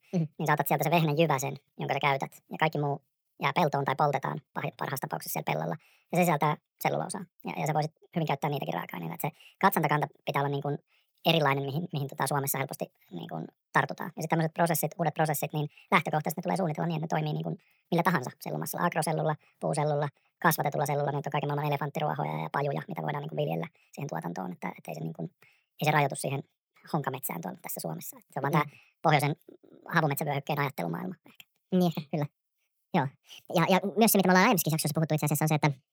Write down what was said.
niin saatat sieltä se vehnän jyväsen, jonka sä käytät. Ja kaikki muu jää peltoon tai poltetaan parhaassa tapauksessa siellä pellolla. Ja se sisältää selluloosaa. Ja, ja sä voisit hyvin käyttää niitäkin raaka-aineita. Et se katsantakanta pitää olla niin erilainen, mihin, mihin tota Suomessa helposti niin tartutaan. Ja sitten tämmöiset prosessit, uudet prosessit, niin lähtökohtaisesti ne tulee suunnitella niin, että ne toimii niin millä tahansa sellumassalla, agrosellulla, puusellulla, kasvatetulla sellulla, niin on kaiken maailman elefanttiruohoja ja pajuja, mitä voidaan niin viljellä siihen tuotantoon, että, että ei, se rajoitus niin rajoitu siihen honkametsään tässä Suomessa. Että se on vaan tämä pohjoisen havumetsävyöhykkeen ajattelumaailma ehkä. Niin ehkä, kyllä. Joo. Ja, ja, myös se, mitä me ollaan aiemmissa jaksoissa puhuttu itse asiassa, on se, että